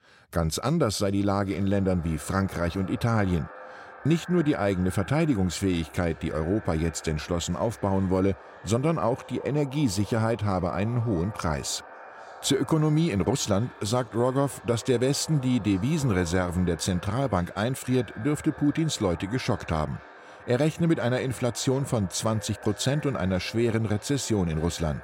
Ganz anders sei die Lage in Ländern wie Frankreich und Italien. Nicht nur die eigene Verteidigungsfähigkeit, die Europa jetzt entschlossen aufbauen wolle, sondern auch die Energiesicherheit habe einen hohen Preis. Zur Ökonomie in Russland sagt Rogow, dass der Westen die Devisenreserven der Zentralbank einfriert, dürfte Putins Leute geschockt haben. Er rechne mit einer Inflation von 20 Prozent und einer schweren Rezession in Russland.